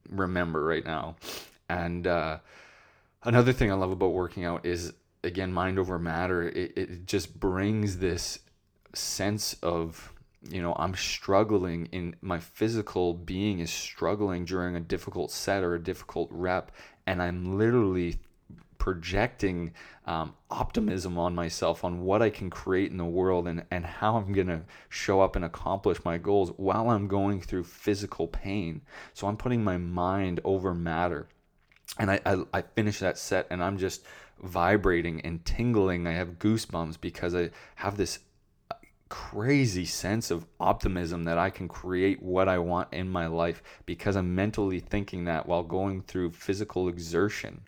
remember right now and uh another thing i love about working out is again mind over matter it, it just brings this sense of you know, I'm struggling. In my physical being is struggling during a difficult set or a difficult rep, and I'm literally projecting um, optimism on myself on what I can create in the world and and how I'm gonna show up and accomplish my goals while I'm going through physical pain. So I'm putting my mind over matter, and I I, I finish that set and I'm just vibrating and tingling. I have goosebumps because I have this. Crazy sense of optimism that I can create what I want in my life because I'm mentally thinking that while going through physical exertion.